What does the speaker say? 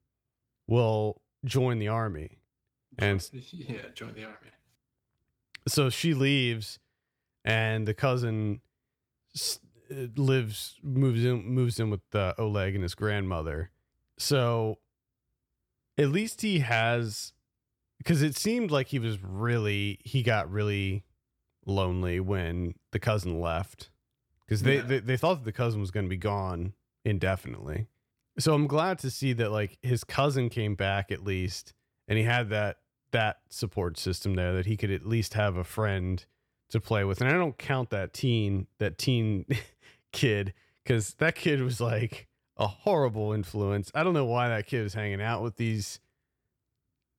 Will join the army, and yeah, join the army. So she leaves, and the cousin lives, moves in, moves in with uh, Oleg and his grandmother. So at least he has, because it seemed like he was really he got really lonely when the cousin left, because they they they thought that the cousin was going to be gone indefinitely so i'm glad to see that like his cousin came back at least and he had that that support system there that he could at least have a friend to play with and i don't count that teen that teen kid because that kid was like a horrible influence i don't know why that kid is hanging out with these